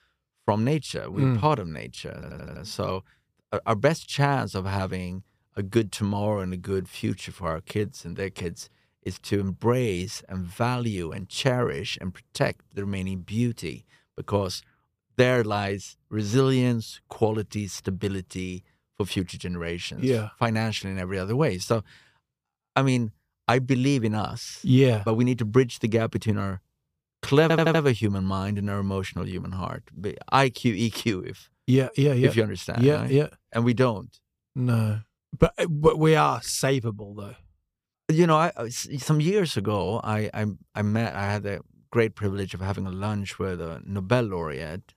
from nature. We're mm. part of nature. So our best chance of having a good tomorrow and a good future for our kids and their kids is to embrace and value and cherish and protect the remaining beauty, because there lies resilience, quality, stability, for future generations, yeah. financially in every other way. So, I mean, I believe in us, yeah. But we need to bridge the gap between our clever human mind and our emotional human heart. The IQ EQ. If yeah, yeah, yeah, if you understand, yeah, right? yeah. And we don't. No, but, but we are savable, though. You know, I, some years ago, I, I I met. I had the great privilege of having a lunch with a Nobel laureate,